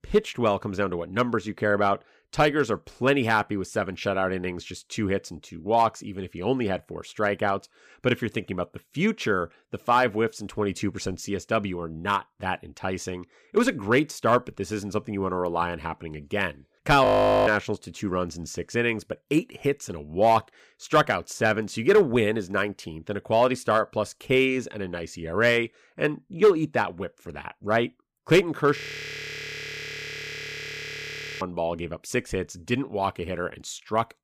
pitched well comes down to what numbers you care about. Tigers are plenty happy with seven shutout innings, just two hits and two walks, even if he only had four strikeouts. But if you're thinking about the future, the five whiffs and 22% CSW are not that enticing. It was a great start, but this isn't something you want to rely on happening again. Kyle Nationals to two runs in six innings, but eight hits and a walk, struck out seven. So you get a win as 19th and a quality start plus K's and a nice ERA. And you'll eat that whip for that, right? Clayton Kershaw run ball gave up six hits, didn't walk a hitter and struck